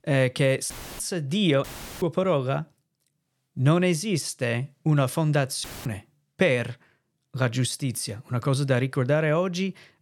è che senza Dio sua parola non esiste una fondazione per la giustizia. Una cosa da ricordare oggi